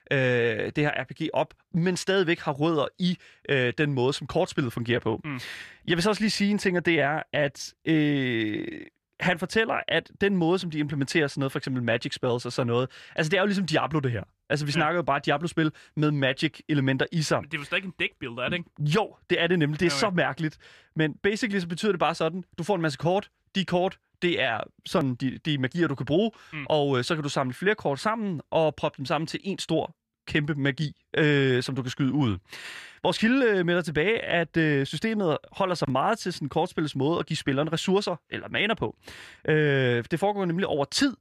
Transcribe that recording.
øh, det her RPG op, men stadigvæk har rødder i øh, den måde, som kortspillet fungerer på. Mm. Jeg vil så også lige sige en ting, og det er, at... Øh han fortæller, at den måde, som de implementerer sådan noget, for eksempel magic spells og sådan noget, altså det er jo ligesom Diablo det her. Altså vi snakker jo ja. bare Diablo-spil med magic-elementer i sig. det er jo stadig en deck builder er det ikke? Jo, det er det nemlig. Det er okay. så mærkeligt. Men basically så betyder det bare sådan, du får en masse kort. De kort, det er sådan de, de magier, du kan bruge. Mm. Og øh, så kan du samle flere kort sammen og proppe dem sammen til en stor... Kæmpe magi, øh, som du kan skyde ud. Vores kilde øh, melder tilbage, at øh, systemet holder sig meget til sådan kortspillets måde at give spilleren ressourcer eller maner på. Øh, det foregår nemlig over tid